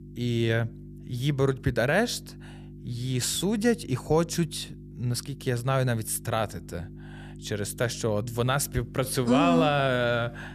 і її беруть під арешт, її судять і хочуть, наскільки я знаю, навіть стратити через те, що от вона співпрацювала mm-hmm.